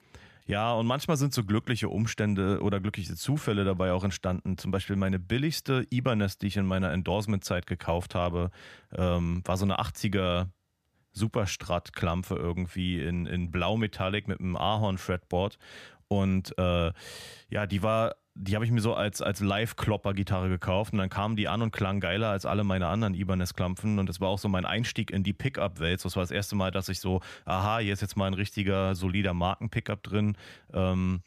ja, und manchmal sind so glückliche Umstände oder glückliche Zufälle dabei auch entstanden. Zum Beispiel meine billigste Ibanez, die ich in meiner Endorsement-Zeit gekauft habe, ähm, war so eine 80er Superstratt-Klampe irgendwie in, in Blau-Metallic mit einem Ahorn-Fretboard. Und, äh, ja, die war die habe ich mir so als, als Live-Klopper-Gitarre gekauft und dann kamen die an und klang geiler als alle meine anderen Ibanez-Klampfen. Und es war auch so mein Einstieg in die Pickup-Welt. So, das war das erste Mal, dass ich so, aha, hier ist jetzt mal ein richtiger, solider Marken-Pickup drin, ähm,